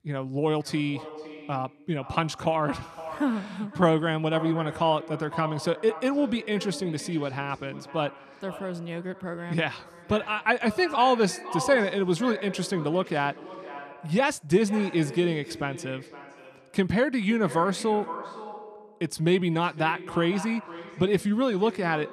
you know, loyalty uh, you know punch card program, whatever you want to call it, that they're coming. So it, it will be interesting to see what happens. But their frozen yogurt program. Yeah. But I, I think all this to say that it was really interesting to look at. Yes, Disney is getting expensive compared to Universal. It's maybe not that crazy, but if you really look at it,